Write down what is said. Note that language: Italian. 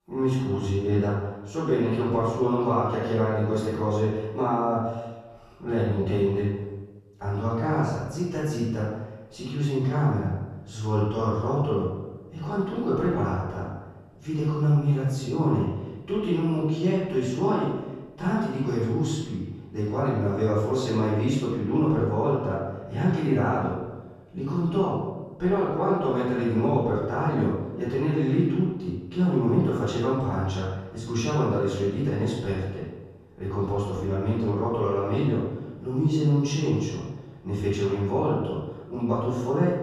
Mi scusi, veda, so bene che un par suo non va a chiacchierare di queste cose, ma... Lei mi intende. Andò a casa, zitta, zitta, si chiuse in camera, svoltò il rotolo, e quantunque preparata, vide con ammirazione, tutti in un mucchietto i suoi. Tanti di quei ruspi, dei quali non aveva forse mai visto più d'uno per volta, e anche di rado. Li contò, penò alquanto a metterli di nuovo per taglio e a tenerli lì tutti, che ogni momento facevan pancia e sgusciavano dalle sue dita inesperte. Ricomposto finalmente un rotolo alla meglio, lo mise in un cencio, ne fece un involto, un